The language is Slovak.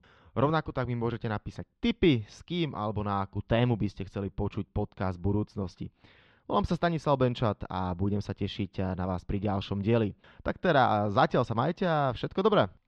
Rovnako tak mi môžete napísať tipy, s kým alebo na akú tému by ste chceli počuť podcast v budúcnosti. Volám sa Stanislav Benčat a budem sa tešiť na vás pri ďalšom dieli. Tak teda, zatiaľ sa majte a všetko dobré.